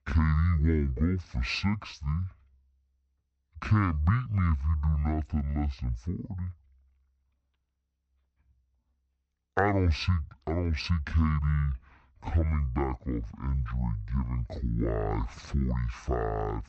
KD won't go for 60. Can't beat me if you do nothing less than 40. I don't see, I don't see KD coming back off injury, giving Kawhi 45,